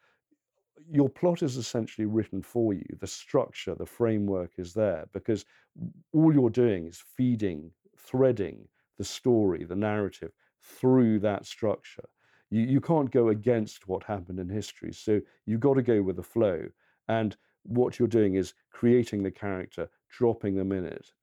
your plot is essentially written for you. The structure, the framework is there because all you're doing is feeding, threading the story, the narrative through that structure. You, you can't go against what happened in history. So you've got to go with the flow. And what you're doing is creating the character, dropping them in it,